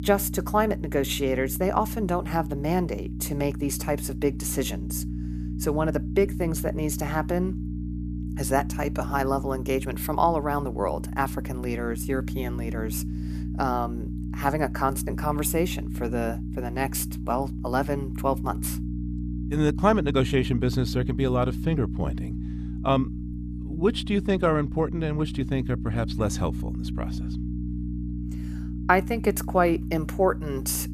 just to climate negotiators, they often don't have the mandate to make these types of big decisions. So, one of the big things that needs to happen is that type of high level engagement from all around the world African leaders, European leaders. Um, having a constant conversation for the for the next well eleven twelve months. in the climate negotiation business there can be a lot of finger pointing um, which do you think are important and which do you think are perhaps less helpful in this process. i think it's quite important